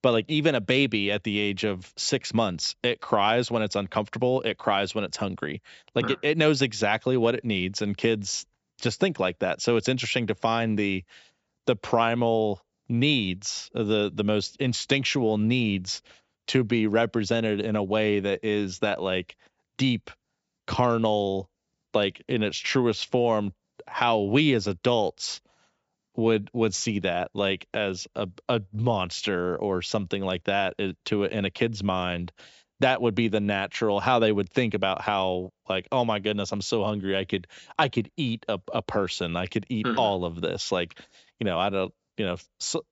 but like even a baby at the age of 6 months it cries when it's uncomfortable it cries when it's hungry like sure. it, it knows exactly what it needs and kids just think like that so it's interesting to find the the primal needs the the most instinctual needs to be represented in a way that is that like deep carnal like in its truest form how we as adults would would see that like as a, a monster or something like that it, to in a kid's mind that would be the natural how they would think about how like oh my goodness i'm so hungry i could i could eat a, a person i could eat mm-hmm. all of this like you know i don't you know so,